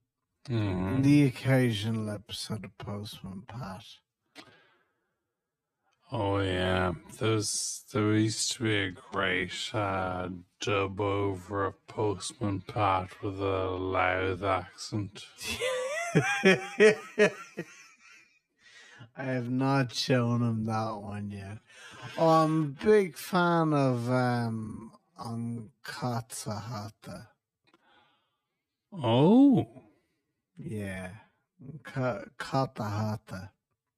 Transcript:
Mm-hmm. And the occasional episode of Postman Pat. Oh yeah, there's there used to be a great uh, dub over a postman pat with a loud accent. I have not shown him that one yet. Oh, I'm a big fan of um on Katahata. Oh yeah, Katahata, C-